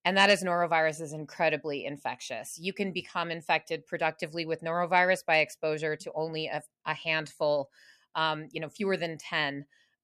and that is norovirus is incredibly infectious. You can become infected productively with norovirus by exposure to only a, a handful, um, you know, fewer than ten.